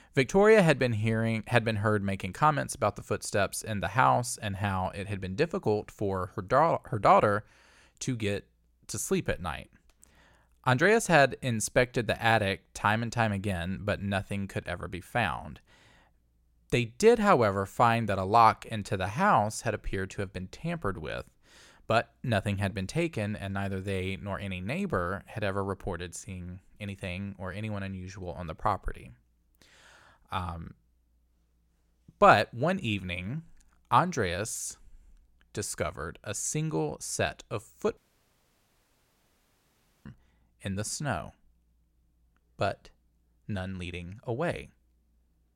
victoria had been hearing had been heard making comments about the footsteps in the house and how it had been difficult for her do- her daughter to get to sleep at night Andreas had inspected the attic time and time again, but nothing could ever be found. They did, however, find that a lock into the house had appeared to have been tampered with, but nothing had been taken, and neither they nor any neighbor had ever reported seeing anything or anyone unusual on the property. Um, but one evening, Andreas discovered a single set of footprints farm. In the snow, but none leading away.